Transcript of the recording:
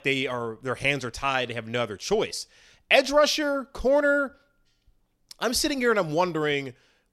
they are their hands are tied. They have no other choice. Edge rusher, corner. I'm sitting here and I'm wondering,